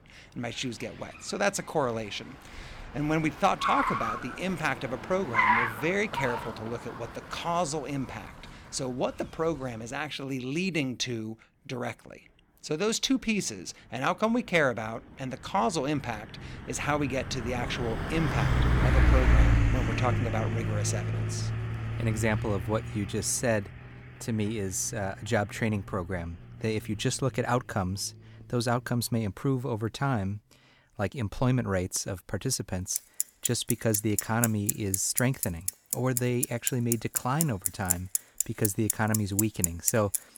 and my shoes get wet. so that's a correlation. and when we talk about the impact of a program, we're very careful to look at what the causal impact, so what the program is actually leading to directly. so those two pieces, an outcome we care about and the causal impact, is how we get to the actual impact. Of a program when we're talking about rigorous evidence. An example of what you just said to me is a job training program. If you just look at outcomes, those outcomes may improve over time, like employment rates of participants, just because the economy is strengthening, or they actually may decline over time because the economy is weakening. So,